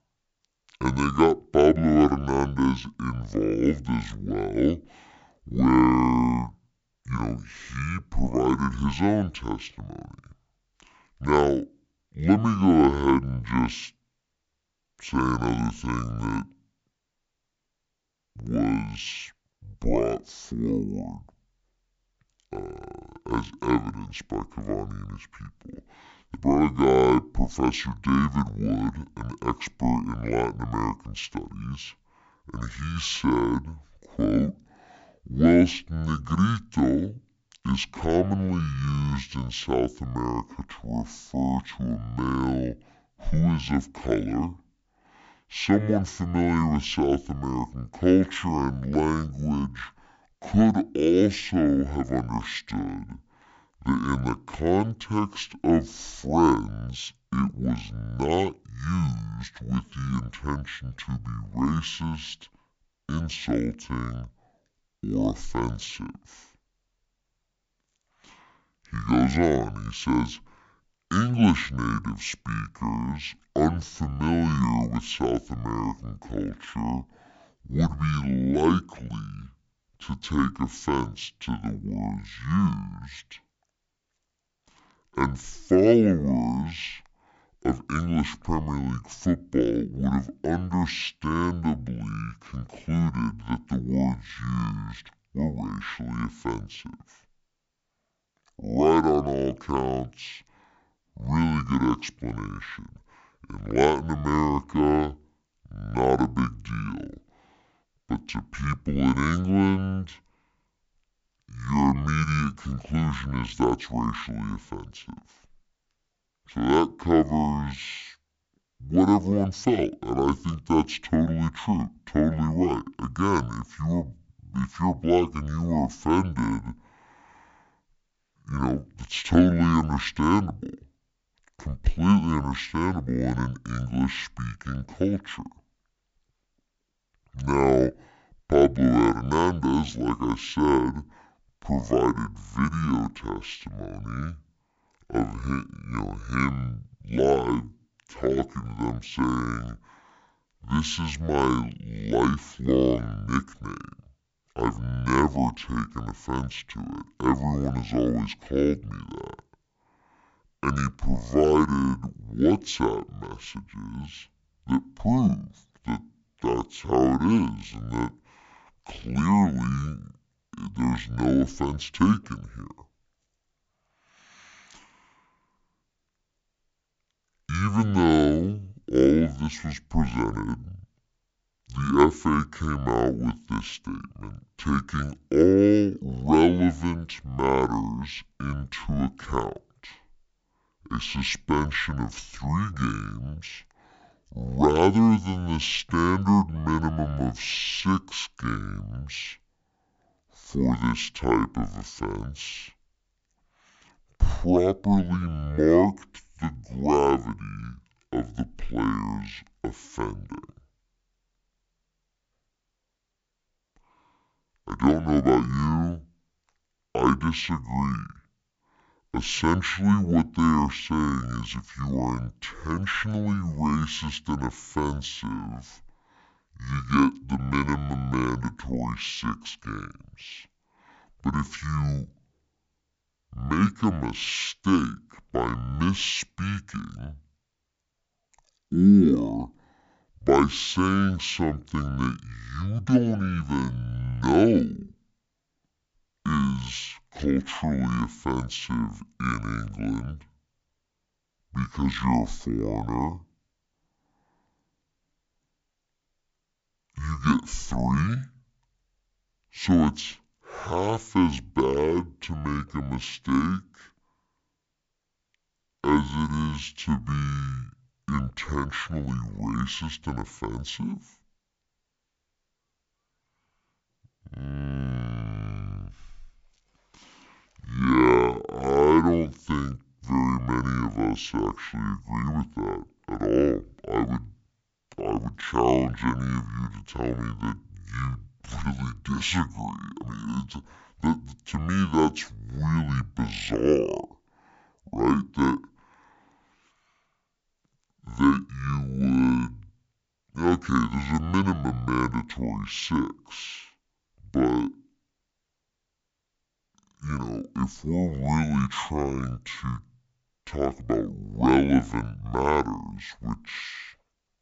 And they got Pablo Hernandez involved as well, where, you know, he provided his own testimony. Now, let me go ahead and just say another thing that was brought forward uh, as evidenced by cavani and his people they brought a guy professor david wood an expert in latin american studies and he said quote well negrito is commonly used in south america to refer to a male who is of color. someone familiar with south american culture and language could also have understood that in the context of friends it was not used with the intention to be racist insulting or offensive he goes on he says. English native speakers unfamiliar with South American culture would be likely to take offense to the words used. And followers of English Premier League football would have understandably concluded that the words used were racially offensive. Right on all counts, really good explanation. In Latin America, not a big deal. But to people in England, your immediate conclusion is that's racially offensive. So that covers what everyone felt and i think that's totally true totally right again if you were if you're black and you were offended you know it's totally understandable completely understandable in an english speaking culture now pablo hernandez like i said provided video testimony of him you know him live talking to them saying this is my lifelong nickname i've never taken offense to it everyone has always called me that and he provided whatsapp messages that proved that that's how it is and that Clearly, there's no offense taken here. Even though all of this was presented, the FA came out with this statement taking all relevant matters into account, a suspension of three games rather than the standard minimum of six games for this type of offense properly marked the gravity of the players offending. I don't know about you, I disagree. Essentially, what they are saying is if you are intentionally racist and offensive, you get the minimum mandatory six games. But if you make a mistake by misspeaking or by saying something that you don't even know is culturally offensive in England because you're a foreigner, you get three. So it's half as bad to make a mistake as it is to be. Intentionally racist and offensive? Mm. Yeah, I don't think very many of us actually agree with that at all. I would, I would challenge any of you to tell me that you really disagree. I mean, it's that, to me that's really bizarre, right? That that you would okay. There's a minimum mandatory six, but you know, if we're really trying to talk about relevant matters, which